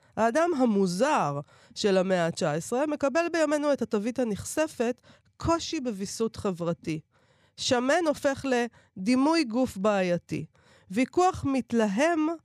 האדם המוזר של המאה ה-19 מקבל בימינו את התווית הנכספת, קושי בוויסות חברתי. שמן הופך לדימוי גוף בעייתי. ויכוח מתלהם